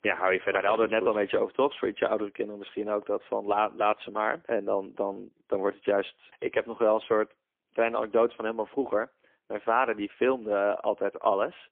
Ja, hou je verder. Daar hadden we net al een beetje over toch. Voor je oudere kinderen misschien ook dat van la, laat ze maar. En dan, dan, dan wordt het juist. Ik heb nog wel een soort kleine anekdote van helemaal vroeger. Mijn vader, die filmde altijd alles.